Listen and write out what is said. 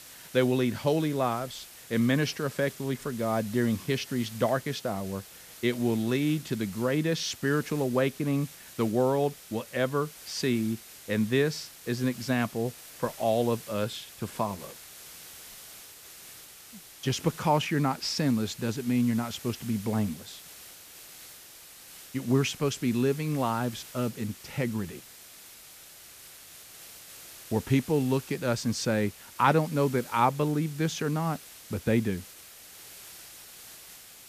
They will lead holy lives and minister effectively for God during history's darkest hour. It will lead to the greatest spiritual awakening the world will ever see. And this is an example for all of us to follow. Just because you're not sinless doesn't mean you're not supposed to be blameless. We're supposed to be living lives of integrity where people look at us and say, I don't know that I believe this or not, but they do